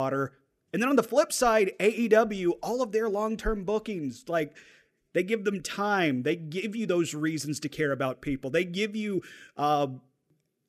And then on the flip side, AEW, all of their long-term bookings, like they give them time, they give you those reasons to care about people, they give you uh,